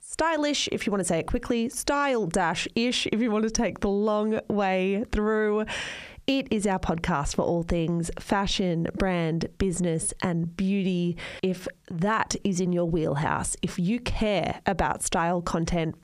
stylish, if you want to say it quickly, style dash ish, if you want to take the long way through. It is our podcast for all things fashion, brand, business, and beauty. If that is in your wheelhouse, if you care about style content,